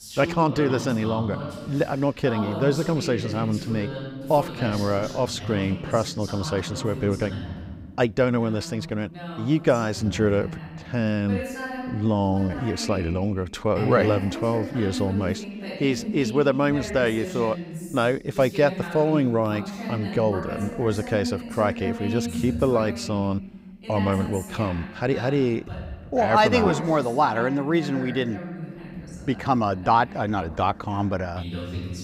I can't do this any longer. I'm not kidding you. Those are the conversations happened to me off camera, off screen, personal conversations where people are going, I don't know when this thing's gonna end. You guys endured it for ten long years, slightly longer, 12, right. 11, 12 years almost. Is is were there moments there you thought, No, if I get the following right, I'm golden or as a case of crikey, if we just keep the lights on, our moment will come. How do you, how do you well, I moment. think it was more the latter. And the reason we didn't become a dot uh, not a dot com, but a